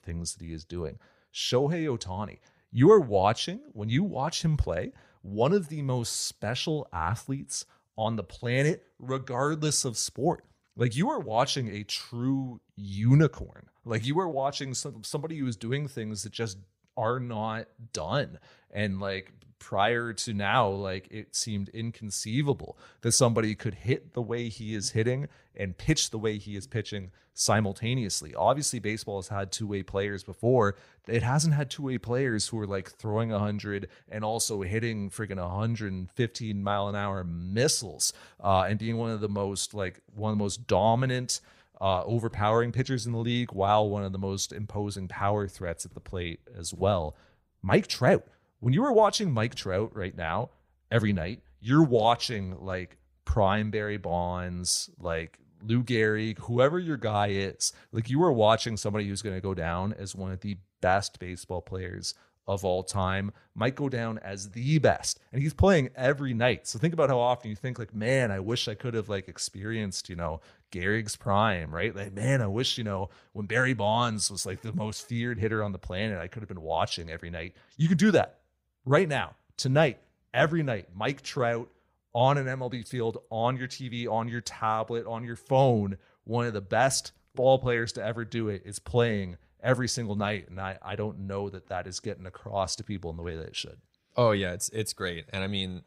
things that he is doing. Shohei Otani, you are watching when you watch him play one of the most special athletes on the planet, regardless of sport. Like you are watching a true unicorn, like you are watching some, somebody who is doing things that just are not done and like prior to now like it seemed inconceivable that somebody could hit the way he is hitting and pitch the way he is pitching simultaneously obviously baseball has had two way players before it hasn't had two way players who are like throwing 100 and also hitting freaking 115 mile an hour missiles uh and being one of the most like one of the most dominant uh, overpowering pitchers in the league, while one of the most imposing power threats at the plate as well. Mike Trout. When you are watching Mike Trout right now, every night, you're watching like Prime Barry Bonds, like Lou Gehrig, whoever your guy is. Like you are watching somebody who's going to go down as one of the best baseball players. Of all time might go down as the best, and he's playing every night. So think about how often you think, like, man, I wish I could have like experienced you know Gehrig's prime, right? Like, man, I wish you know when Barry Bonds was like the most feared hitter on the planet, I could have been watching every night. You could do that right now, tonight, every night. Mike Trout on an MLB field, on your TV, on your tablet, on your phone, one of the best ball players to ever do it is playing every single night and I, I don't know that that is getting across to people in the way that it should oh yeah it's it's great and i mean